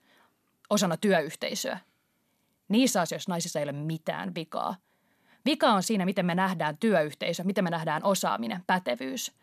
osana työyhteisöä. Niissä asioissa naisissa ei ole mitään vikaa. Vika on siinä, miten me nähdään työyhteisö, miten me nähdään osaaminen, pätevyys.